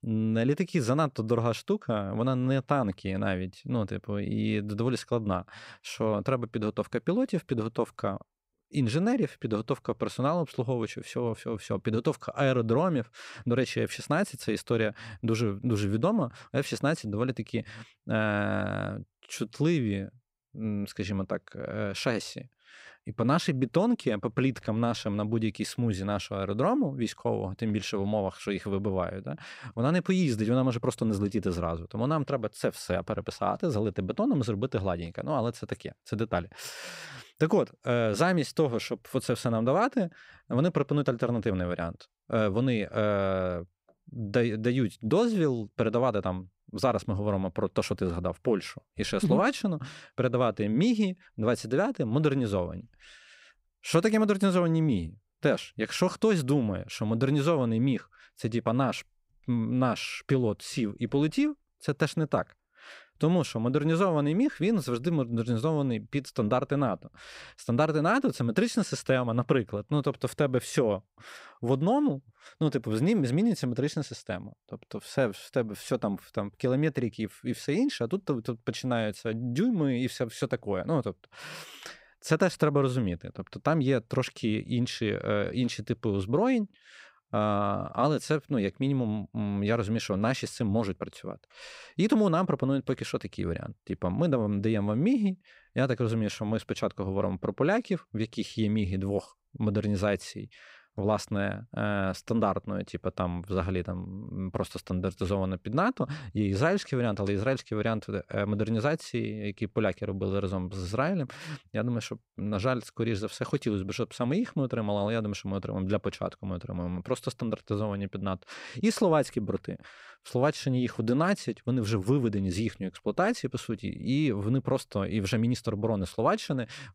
літаки занадто дорога штука, вона не танки навіть. Ну, типу, і доволі складна. Що треба підготовка пілотів, підготовка інженерів, підготовка персоналу, обслуговуючи. все, все, все. підготовка аеродромів. До речі, F-16 це історія дуже, дуже відома. f 16 доволі таки. Е- Чутливі, скажімо так, шесі. І по нашій бітонці, по пліткам нашим на будь-якій смузі нашого аеродрому військового, тим більше в умовах, що їх вибивають, да, вона не поїздить, вона може просто не злетіти зразу. Тому нам треба це все переписати, залити бетоном і зробити гладенько. Ну, але це таке, це деталі. Так от, замість того, щоб це все нам давати, вони пропонують альтернативний варіант. Вони. Дають дозвіл передавати, там зараз ми говоримо про те, що ти згадав, Польщу і ще Словаччину передавати мігі 29 модернізовані. Що таке модернізовані мігі? Теж, якщо хтось думає, що модернізований міг це тіпа, наш, наш пілот сів і полетів, це теж не так. Тому що модернізований міг він завжди модернізований під стандарти НАТО. Стандарти НАТО це метрична система, наприклад. ну, Тобто, в тебе все в одному, ну, типу, з ним зміниться метрична система. Тобто, все в тебе все там в кілометрики і все інше, а тут тобто, починаються дюйми і все, все таке. Ну, тобто, Це теж треба розуміти. Тобто, Там є трошки інші, інші типи озброєнь. Але це ну, як мінімум, я розумію, що наші з цим можуть працювати. І тому нам пропонують поки що такий варіант. Тіпо ми даємо вам Я так розумію, що ми спочатку говоримо про поляків, в яких є міги двох модернізацій. Власне, стандартної, типу, там взагалі там просто стандартизовано під НАТО. Є ізраїльський варіант, але ізраїльський варіант модернізації, який поляки робили разом з Ізраїлем. Я думаю, що, на жаль, скоріш за все, хотілося б, щоб саме їх ми отримали, але я думаю, що ми отримаємо для початку. Ми отримаємо, просто стандартизовані під НАТО. І словацькі брати. В Словаччині їх 11, вони вже виведені з їхньої експлуатації, по суті, і вони просто, і вже міністр оборони Словаччини